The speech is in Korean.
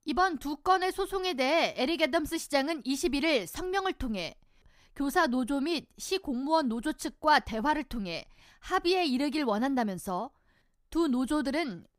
이번 두 건의 소송에 대해 에릭 애덤스 시장은 21일 성명을 통해 교사 노조 및시 공무원 노조 측과 대화를 통해 합의에 이르길 원한다면서 두 노조들은